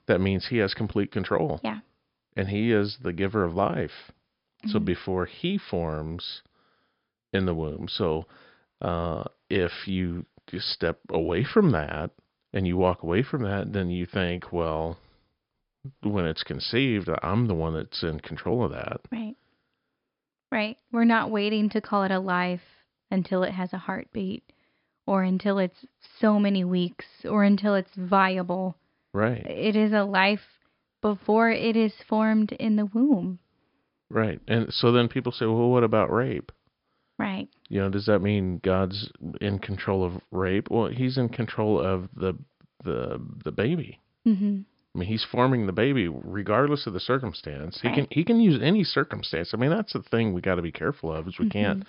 that means he has complete control. Yeah. And he is the giver of life. Mm-hmm. So before he forms in the womb. So uh, if you just step away from that, and you walk away from that, and then you think, well, when it's conceived, I'm the one that's in control of that. Right. Right. We're not waiting to call it a life until it has a heartbeat or until it's so many weeks or until it's viable. Right. It is a life before it is formed in the womb. Right. And so then people say, well, what about rape? right you know does that mean god's in control of rape well he's in control of the the the baby mm-hmm. i mean he's forming the baby regardless of the circumstance right. he can he can use any circumstance i mean that's the thing we got to be careful of is we mm-hmm. can't